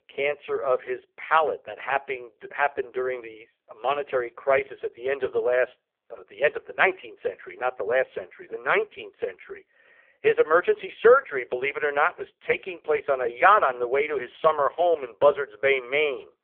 cancer of his palate that happened happened during the monetary crisis at the end of the last uh, the end of the nineteenth century, not the last century, the nineteenth century. His emergency surgery, believe it or not, was taking place on a yacht on the way to his summer home in Buzzards Bay, Maine.